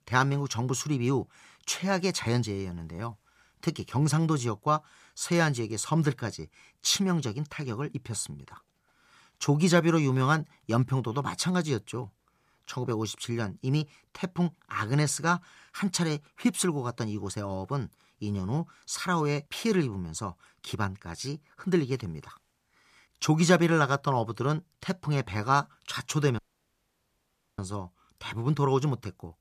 대한민국 정부 수립 이후 최악의 자연재해였는데요. 특히 경상도 지역과 서해안 지역의 섬들까지 치명적인 타격을 입혔습니다. 조기잡이로 유명한 연평도도 마찬가지였죠. 1957년 이미 태풍 아그네스가 한 차례 휩쓸고 갔던 이곳의 어업은 2년 후사라오에 피해를 입으면서 기반까지 흔들리게 됩니다. 조기잡이를 나갔던 어부들은 태풍의 배가 좌초되면서 대부분 돌아오지 못했고